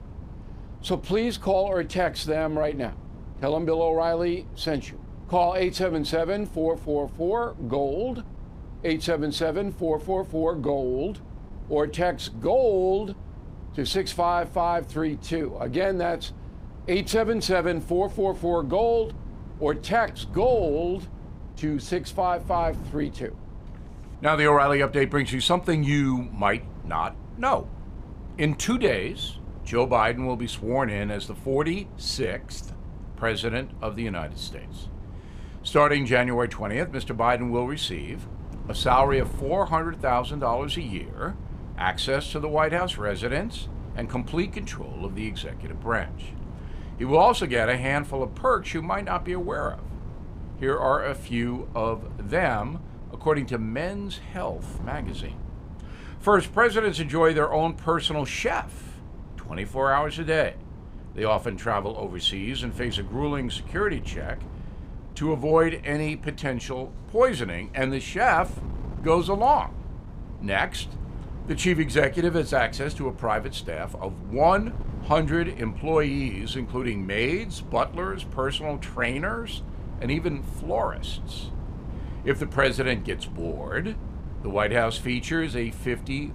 So please call or text them right now. Tell them Bill O'Reilly sent you. Call 877 444 Gold. 877 444 gold or tax gold to 65532. Again, that's 877 444 gold or tax gold to 65532. Now, the O'Reilly update brings you something you might not know. In two days, Joe Biden will be sworn in as the 46th President of the United States. Starting January 20th, Mr. Biden will receive. A salary of $400,000 a year, access to the White House residence, and complete control of the executive branch. He will also get a handful of perks you might not be aware of. Here are a few of them, according to Men's Health magazine. First, presidents enjoy their own personal chef 24 hours a day. They often travel overseas and face a grueling security check. To avoid any potential poisoning, and the chef goes along. Next, the chief executive has access to a private staff of 100 employees, including maids, butlers, personal trainers, and even florists. If the president gets bored, the White House features a